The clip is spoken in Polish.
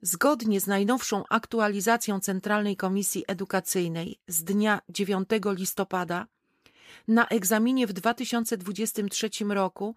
Zgodnie z najnowszą aktualizacją Centralnej Komisji Edukacyjnej z dnia 9 listopada, na egzaminie w 2023 roku